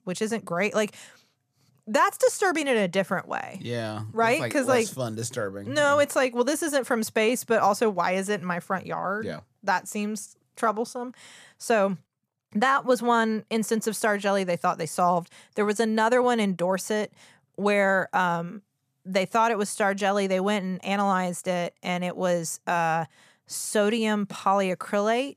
which isn't great. Like that's disturbing in a different way. Yeah, right. Because like, like fun disturbing. No, yeah. it's like well, this isn't from space, but also why is it in my front yard? Yeah, that seems troublesome. So. That was one instance of star jelly. They thought they solved. There was another one in Dorset where um, they thought it was star jelly. They went and analyzed it, and it was uh, sodium polyacrylate,